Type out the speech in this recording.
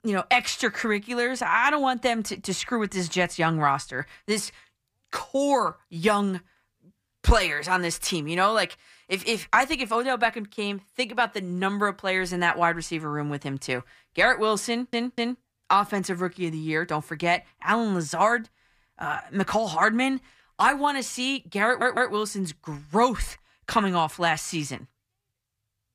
you know, extracurriculars. I don't want them to, to screw with this Jets young roster, this core young players on this team, you know, like if, if I think if Odell Beckham came, think about the number of players in that wide receiver room with him too. Garrett Wilson, offensive rookie of the year, don't forget, Alan Lazard, McCall uh, Hardman. I want to see Garrett Wilson's growth coming off last season.